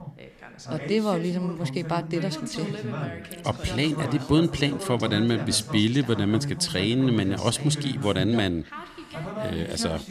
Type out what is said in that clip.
og det var jo ligesom måske bare det, der skulle til. Og plan, er det både en plan for, hvordan man vil spille, hvordan man skal træne, men også måske, hvordan man, øh, altså